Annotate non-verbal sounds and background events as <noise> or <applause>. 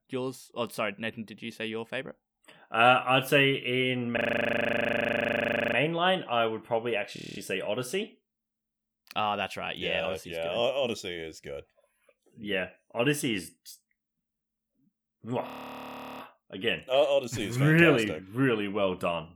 yours oh sorry nathan did you say your favorite uh, i'd say in mainline i would probably actually say odyssey Ah, oh, that's right yeah, yeah, yeah good. O- odyssey is good yeah odyssey is again o- odyssey is <laughs> really really well done